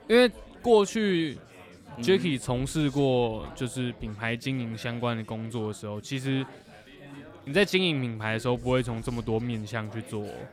因为过去。j a c k e 从事过就是品牌经营相关的工作的时候，嗯、其实你在经营品牌的时候，不会从这么多面向去做